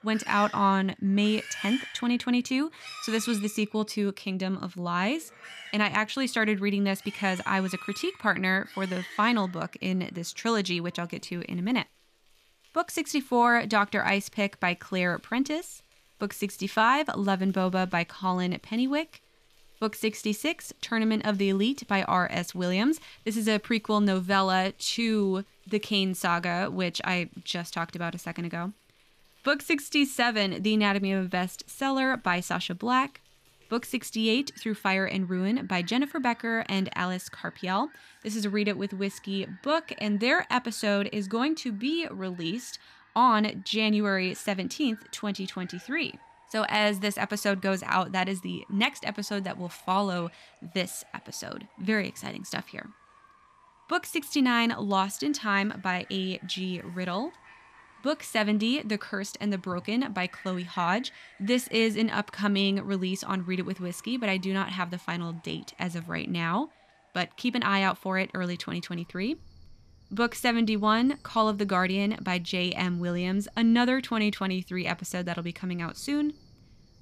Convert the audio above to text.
went out on May 10th, 2022. So this was the sequel to Kingdom of Lies. And I actually started reading this because I was a critique partner for the final book in this trilogy, which I'll get to in a minute. Book 64, Dr. Icepick by Claire Prentice. Book 65, Love and Boba by Colin Pennywick. Book 66, Tournament of the Elite by R.S. Williams. This is a prequel novella to the Kane Saga, which I just talked about a second ago. Book 67, The Anatomy of a Best Seller by Sasha Black. Book 68, Through Fire and Ruin by Jennifer Becker and Alice Carpiel. This is a Read It with Whiskey book, and their episode is going to be released on January 17th, 2023. So, as this episode goes out, that is the next episode that will follow this episode. Very exciting stuff here. Book 69, Lost in Time by A.G. Riddle book 70 the cursed and the broken by chloe hodge this is an upcoming release on read it with whiskey but i do not have the final date as of right now but keep an eye out for it early 2023 book 71 call of the guardian by j.m williams another 2023 episode that'll be coming out soon